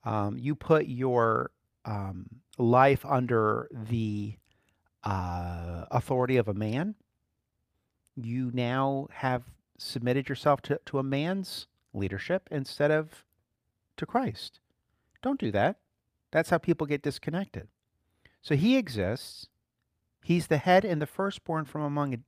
um, you put your um, life under the uh, authority of a man you now have submitted yourself to, to a man's leadership instead of to christ don't do that that's how people get disconnected so he exists. He's the head and the firstborn from among